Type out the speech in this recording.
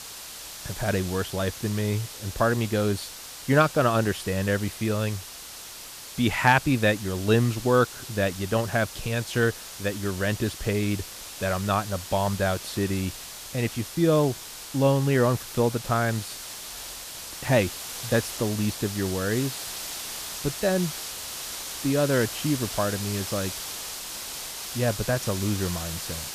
have had a worse life than me. And part of me goes, You're not going to understand every feeling. Be happy that your limbs work, that you don't have cancer, that your rent is paid, that I'm not in a bombed out city. And if you feel lonely or unfulfilled at times, hey, that's the least of your worries. But then the other achiever part of me is like yeah, but that's a loser mindset